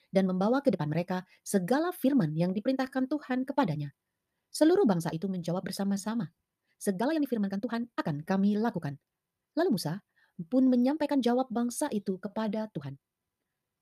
dan membawa ke depan mereka segala firman yang diperintahkan Tuhan kepadanya. Seluruh bangsa itu menjawab bersama-sama, "Segala yang difirmankan Tuhan akan kami lakukan." Lalu Musa pun menyampaikan jawab bangsa itu kepada Tuhan,